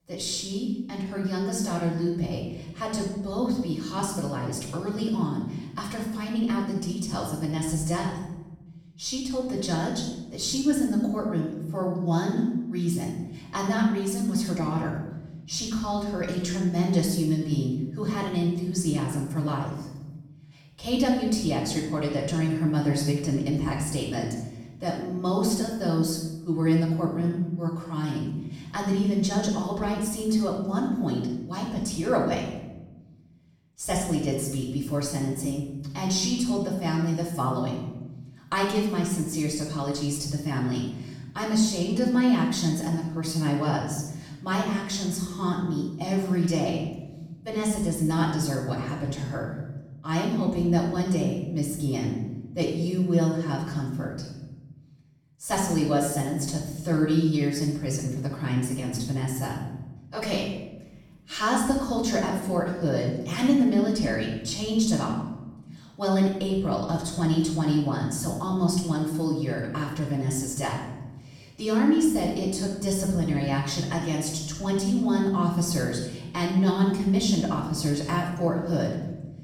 that she and her youngest daughter, Lupe, had to both be hospitalized early on after finding out the details of Vanessa's death. She told the judge that she was in the courtroom for one reason, and that reason was her daughter. She called her a tremendous human being who had an enthusiasm for life. KWTX reported that during her mother's victim impact statement, that most of those who were in the courtroom were crying, and that even Judge Albright seemed to, at one point, wipe a tear away. Cecily did speak before sentencing, and she told the family the following I give my sincerest apologies to the family. I'm ashamed of my actions and the person I was. My actions haunt me every day. Vanessa does not deserve what happened to her i am hoping that one day miss gian that you will have comfort cecily was sentenced to thirty years in prison for the crimes against vanessa. okay has the culture at fort hood and in the military changed at all well in april of twenty twenty one so almost one full year after vanessa's death the army said it took disciplinary action against twenty-one officers and non-commissioned officers at fort hood.